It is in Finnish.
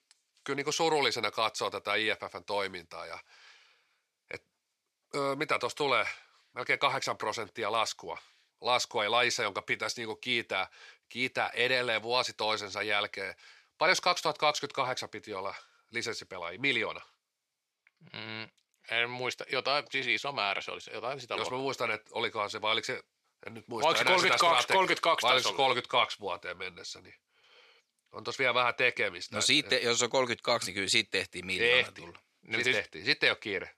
kyllä niin kuin surullisena katsoo tätä IFFn toimintaa. Ja, et, öö, mitä tuossa tulee? Melkein 8 prosenttia laskua laskua laissa, jonka pitäisi niin kiittää, kiitää, edelleen vuosi toisensa jälkeen. Paljon 2028 piti olla lisenssipelaajia? Miljoona? Mm. en muista. Jotain, siis iso määrä se olisi. Jotain sitä Jos muistan, että se, oliko se, vaaliksi, en nyt muista vaaliksi 32, strategia- 32, 32 vuoteen mennessä, niin. On tuossa vielä vähän tekemistä. No niin. sitten, jos on 32, niin kyllä siitä tehtiin miljoona sitten, sitten tehtiin. Sitten ei ole kiire.